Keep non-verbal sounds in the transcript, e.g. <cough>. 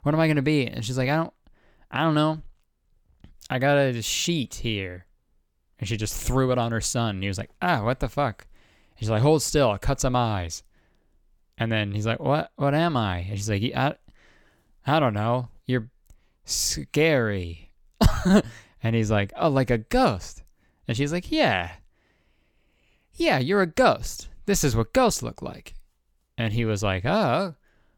what am I gonna be and she's like i don't I don't know I got a sheet here and she just threw it on her son he was like ah oh, what the fuck and she's like hold still I'll cut some eyes." And then he's like, "What? What am I?" And she's like, "I, I don't know. You're scary." <laughs> and he's like, "Oh, like a ghost?" And she's like, "Yeah, yeah, you're a ghost. This is what ghosts look like." And he was like, "Oh,